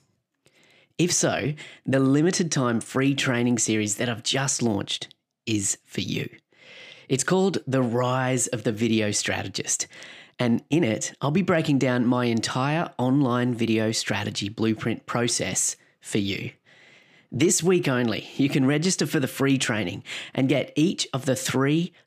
If so, the limited time free training series that I've just launched is for you. It's called The Rise of the Video Strategist. And in it, I'll be breaking down my entire online video strategy blueprint process for you. This week only, you can register for the free training and get each of the three